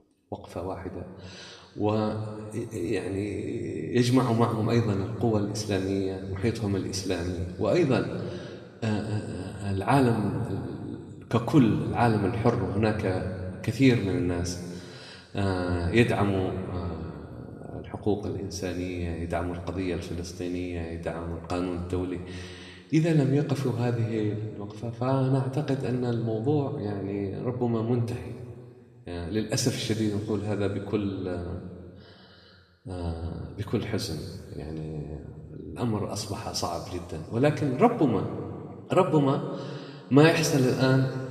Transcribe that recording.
وقفة واحدة ويعني يجمعوا معهم أيضاً القوى الإسلامية محيطهم الإسلامي وأيضاً العالم ككل العالم الحر وهناك كثير من الناس يدعموا الحقوق الانسانيه، يدعموا القضيه الفلسطينيه، يدعموا القانون الدولي. اذا لم يقفوا هذه الوقفه فانا اعتقد ان الموضوع يعني ربما منتهي. يعني للاسف الشديد نقول هذا بكل بكل حزن يعني الامر اصبح صعب جدا ولكن ربما ربما ما يحصل الان